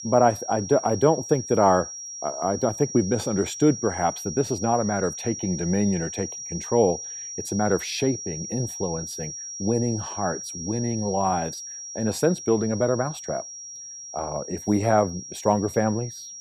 but I, I, I don't think that our, I, I think we've misunderstood perhaps that this is not a matter of taking dominion or taking control. It's a matter of shaping, influencing, winning hearts, winning lives, in a sense, building a better mousetrap. Uh, if we have stronger families,